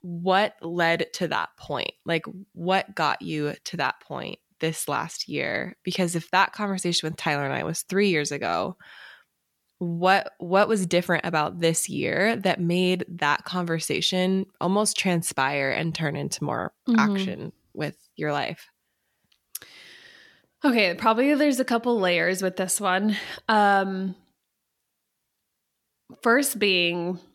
What led to that point? Like, what got you to that point this last year? Because if that conversation with Tyler and I was three years ago, what what was different about this year that made that conversation almost transpire and turn into more mm-hmm. action with your life? Okay, Probably there's a couple layers with this one. Um, first being,